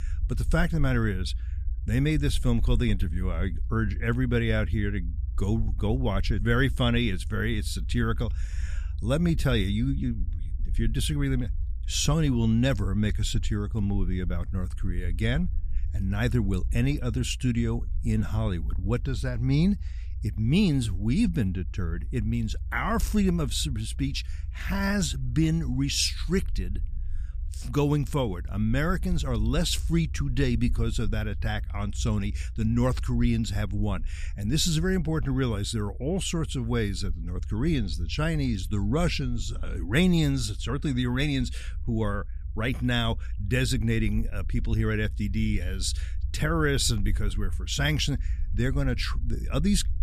But the fact of the matter is. They made this film called The Interview. I urge everybody out here to go, go watch it. Very funny. It's very, it's satirical. Let me tell you, you, you, if you disagree with me, Sony will never make a satirical movie about North Korea again. And neither will any other studio in Hollywood. What does that mean? It means we've been deterred. It means our freedom of speech has been restricted. Going forward, Americans are less free today because of that attack on Sony. The North Koreans have won. And this is very important to realize. There are all sorts of ways that the North Koreans, the Chinese, the Russians, uh, Iranians, certainly the Iranians who are right now designating uh, people here at FDD as Terrorists and because we're for sanctions, they're going to, tr- these